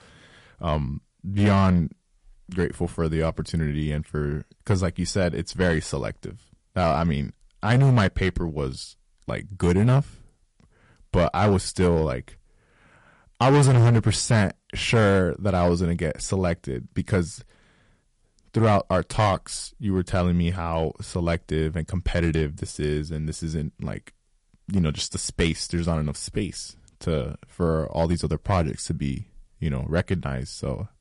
um beyond grateful for the opportunity and for cuz like you said it's very selective. Uh, I mean, I knew my paper was like good enough, but I was still like I wasn't 100% sure that I was going to get selected because throughout our talks you were telling me how selective and competitive this is and this isn't like you know just the space there's not enough space to for all these other projects to be you know, recognize. So,